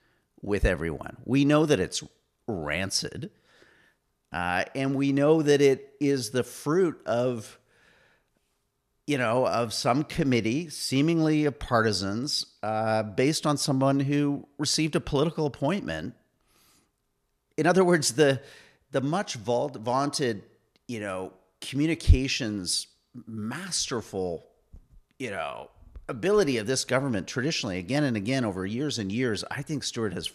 with everyone we know that it's rancid uh, and we know that it is the fruit of you know of some committee seemingly of partisans uh, based on someone who received a political appointment in other words the the much vault vaunted you know Communications masterful, you know, ability of this government traditionally, again and again over years and years. I think Stewart has